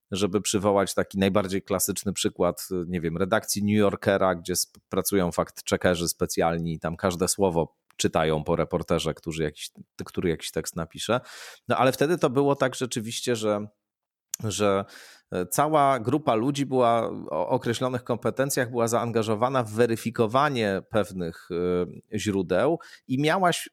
Żeby przywołać taki najbardziej klasyczny przykład, nie wiem, redakcji New Yorkera, gdzie sp- pracują fakt czekarze specjalni, i tam każde słowo czytają po reporterze, jakiś, który jakiś tekst napisze. No ale wtedy to było tak rzeczywiście, że że cała grupa ludzi była o określonych kompetencjach, była zaangażowana w weryfikowanie pewnych y, źródeł i miałaś